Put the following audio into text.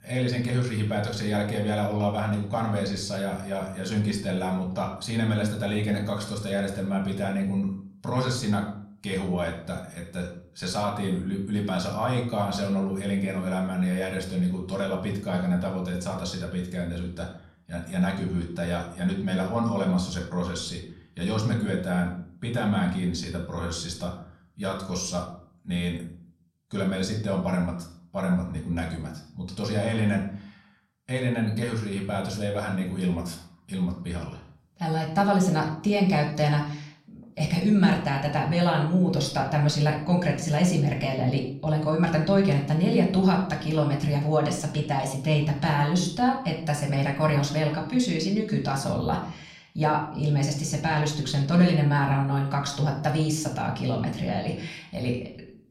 eilisen kehysrihipäätöksen jälkeen vielä ollaan vähän niin kanveesissa ja, ja, ja synkistellään, mutta siinä mielessä tätä liikenne-12-järjestelmää pitää niin kuin prosessina kehua, että, että se saatiin ylipäänsä aikaan. Se on ollut elinkeinoelämän ja järjestön niin kuin todella pitkäaikainen tavoite, että saataisiin sitä pitkäaikaisuutta ja, ja näkyvyyttä. Ja, ja Nyt meillä on olemassa se prosessi, ja jos me kyetään pitämäänkin kiinni siitä prosessista jatkossa, niin kyllä meillä sitten on paremmat paremmat niin kuin näkymät. Mutta tosiaan eilinen, eilinen kehysriihipäätös vei vähän niin kuin ilmat, ilmat pihalle. Tällainen tavallisena tienkäyttäjänä ehkä ymmärtää tätä velan muutosta tämmöisillä konkreettisilla esimerkkeillä. Eli olenko ymmärtänyt oikein, että 4000 kilometriä vuodessa pitäisi teitä päällystää, että se meidän korjausvelka pysyisi nykytasolla. Ja ilmeisesti se päällystyksen todellinen määrä on noin 2500 kilometriä. Eli, eli